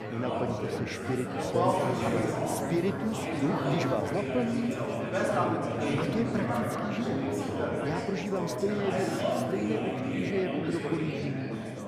nenaplňte se spiritusem, ale spiritus, duch, když vás naplní. Jo. A to je praktický život. Já prožívám stejné věci, stejné obtíže jako kdokoliv jiný,